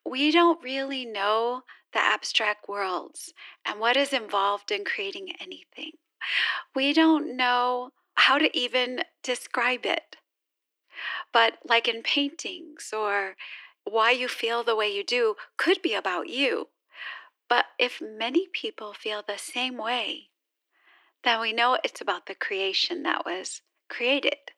We don't really know the abstract worlds and what is involved in creating anything. We don't know how to even describe it. But, like in paintings or why you feel the way you do, could be about you. But if many people feel the same way, then we know it's about the creation that was created.